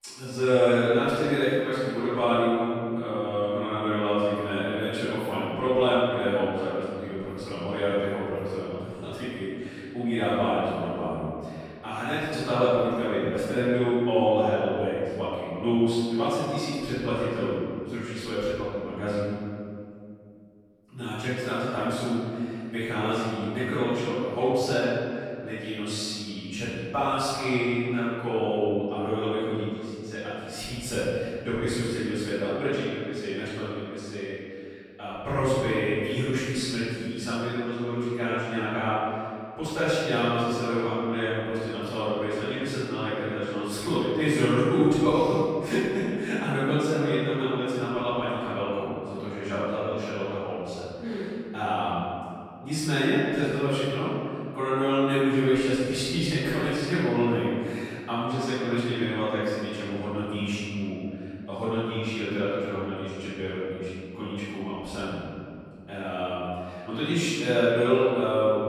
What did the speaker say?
z návštěvy Reichenbachských vodopádů uh, Konana Dojla vznikne Adventure of Final Problem, kde Holmes zaklesnutý do profesora Moriartyho, profesora matematiky, umírá pádem z vodopádů. A hned, co tahle povídka vyjde ve Strendu, All Hell Breaks fucking loose, 20 tisíc předplatitelů zruší svoje předplatní magazínu. Na čelní stránce Timesu vychází nekrolog Sherlocka Holmse, lidi nosí černý pásky na rukou a dojlo vychodí tisíce a tisíce dopisů z celého světa. Ubrečený dopisy, naštvané dopisy, prozby, výhrušky smrtí. Sám v jednom rozhovoru říká, že nějaká postarší dáma ze severu Anglie mu prostě napsala dopis, aniž by se znali, jak tady začínal slovit, ty zrůdo. A dokonce ho jednou na ulici napadla paní kabelkou za to, že žab zabil Sherlocka Holmesa. Hmm. nicméně přes tohle všechno Conan Doyle nemůže být šťastnější, že je konečně volný a může se konečně věnovat jaksi něčemu hodnotnějšímu, hodnotnější literatuře, hodnotnější čerbě, hodnotnějším koničkům a psaní. Uh, on totiž uh, doil